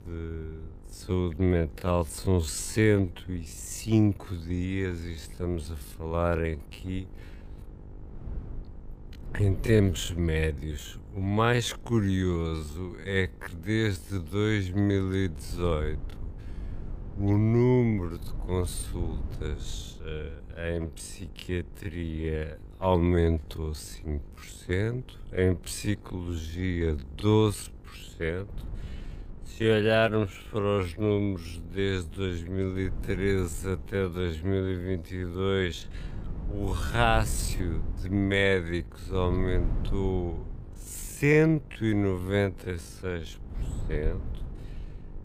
de, de saúde mental são 105 dias e estamos a falar aqui em tempos médios. O mais curioso é que desde 2018. O número de consultas uh, em psiquiatria aumentou 5%, em psicologia 12%. Se olharmos para os números desde 2013 até 2022, o rácio de médicos aumentou